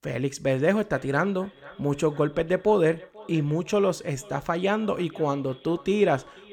Félix Verdejo está tirando muchos golpes de poder. Y muchos los está fallando. Y cuando tú tiras